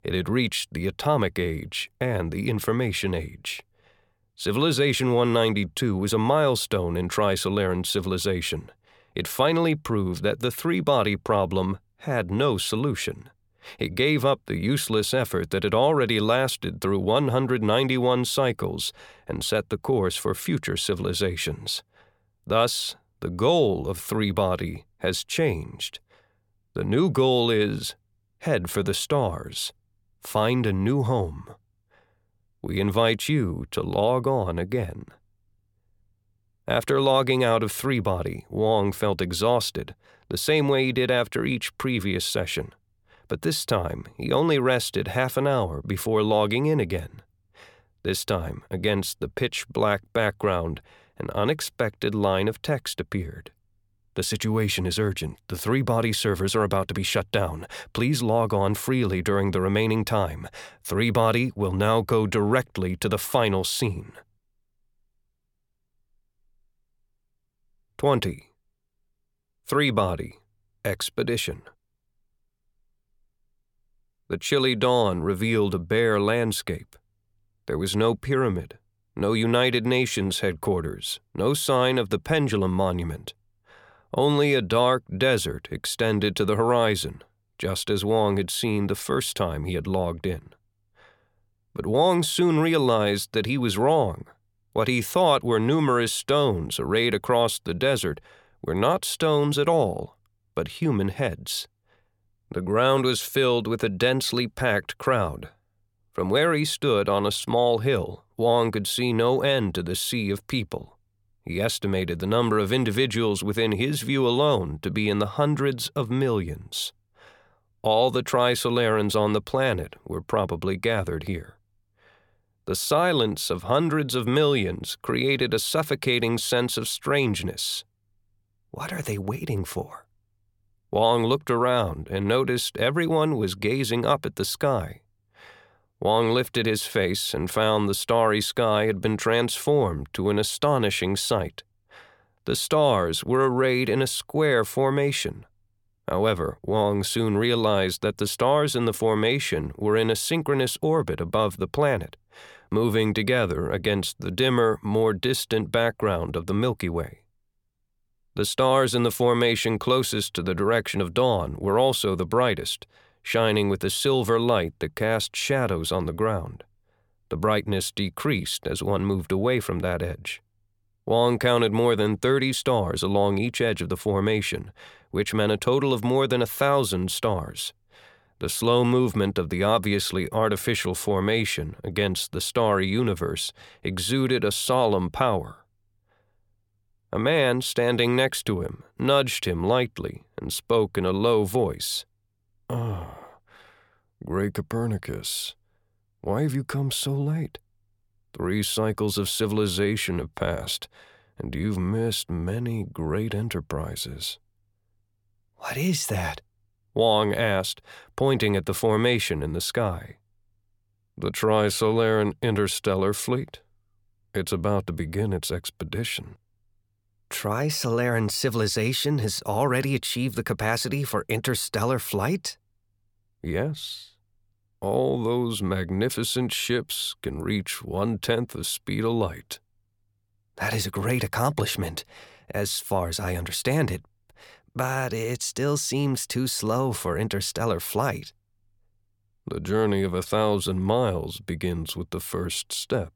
it had reached the atomic age and the information age Civilization 192 was a milestone in Trisolaran civilization. It finally proved that the three-body problem had no solution. It gave up the useless effort that had already lasted through 191 cycles and set the course for future civilizations. Thus, the goal of three-body has changed. The new goal is head for the stars. Find a new home. We invite you to log on again. After logging out of Threebody, Wong felt exhausted, the same way he did after each previous session, but this time he only rested half an hour before logging in again. This time, against the pitch black background, an unexpected line of text appeared. The situation is urgent. The Three Body servers are about to be shut down. Please log on freely during the remaining time. Three Body will now go directly to the final scene. 20. Three Body Expedition The chilly dawn revealed a bare landscape. There was no pyramid, no United Nations headquarters, no sign of the Pendulum Monument. Only a dark desert extended to the horizon, just as Wong had seen the first time he had logged in. But Wong soon realized that he was wrong. What he thought were numerous stones arrayed across the desert were not stones at all, but human heads. The ground was filled with a densely packed crowd. From where he stood on a small hill, Wong could see no end to the sea of people he estimated the number of individuals within his view alone to be in the hundreds of millions. all the trisolarans on the planet were probably gathered here. the silence of hundreds of millions created a suffocating sense of strangeness. what are they waiting for? wong looked around and noticed everyone was gazing up at the sky. Wong lifted his face and found the starry sky had been transformed to an astonishing sight. The stars were arrayed in a square formation. However, Wang soon realized that the stars in the formation were in a synchronous orbit above the planet, moving together against the dimmer, more distant background of the Milky Way. The stars in the formation closest to the direction of dawn were also the brightest. Shining with a silver light that cast shadows on the ground. The brightness decreased as one moved away from that edge. Wong counted more than thirty stars along each edge of the formation, which meant a total of more than a thousand stars. The slow movement of the obviously artificial formation against the starry universe exuded a solemn power. A man standing next to him nudged him lightly and spoke in a low voice. Ah, oh, great Copernicus! Why have you come so late? Three cycles of civilization have passed, and you've missed many great enterprises. What is that? Wong asked, pointing at the formation in the sky. The Trisolaran interstellar fleet. It's about to begin its expedition trisolaran civilization has already achieved the capacity for interstellar flight yes all those magnificent ships can reach one tenth the speed of light. that is a great accomplishment as far as i understand it but it still seems too slow for interstellar flight the journey of a thousand miles begins with the first